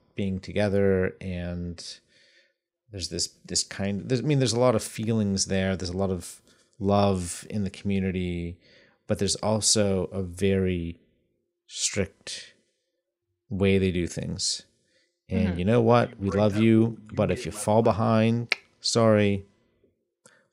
being together and there's this this kind of, there's, i mean there's a lot of feelings there there's a lot of love in the community but there's also a very strict way they do things and mm-hmm. you know what? We love up, you, you, but if you fall up. behind, sorry.